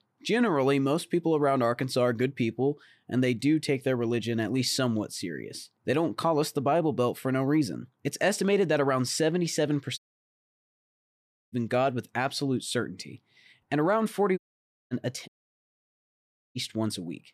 Generally, most people around Arkansas are good people and they do take their religion at least somewhat serious. They don't call us the Bible Belt for no reason. It's estimated that around 77% believe in God with absolute certainty. And around 41% attend least once a week.